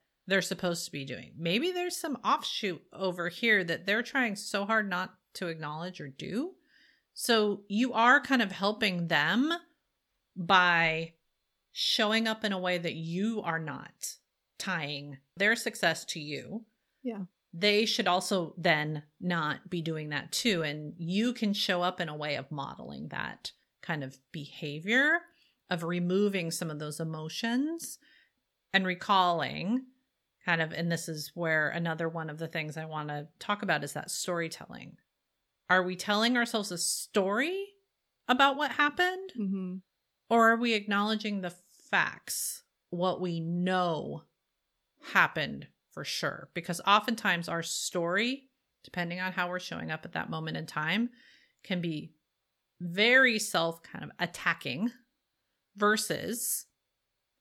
they're supposed to be doing. Maybe there's some offshoot over here that they're trying so hard not to acknowledge or do. So you are kind of helping them by showing up in a way that you are not tying their success to you. Yeah. They should also then not be doing that too. And you can show up in a way of modeling that kind of behavior, of removing some of those emotions and recalling, kind of. And this is where another one of the things I want to talk about is that storytelling. Are we telling ourselves a story about what happened? Mm-hmm. Or are we acknowledging the facts, what we know happened? For sure. Because oftentimes our story, depending on how we're showing up at that moment in time, can be very self kind of attacking versus,